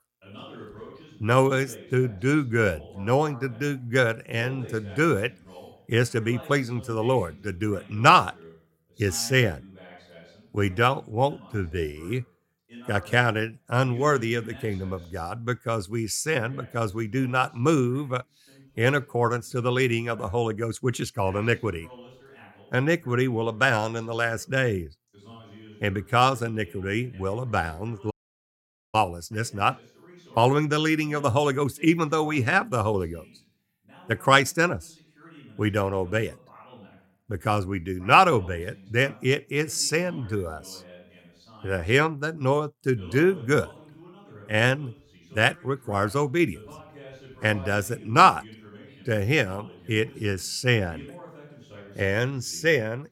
Know is to do good. Knowing to do good and to do it is to be pleasing to the Lord. To do it not is sin. We don't want to be accounted unworthy of the kingdom of God because we sin, because we do not move in accordance to the leading of the Holy Ghost, which is called iniquity. Iniquity will abound in the last days. And because iniquity will abound, lawlessness, not following the leading of the holy ghost even though we have the holy ghost the christ in us we don't obey it because we do not obey it then it is sin to us the him that knoweth to do good and that requires obedience and does it not to him it is sin and sin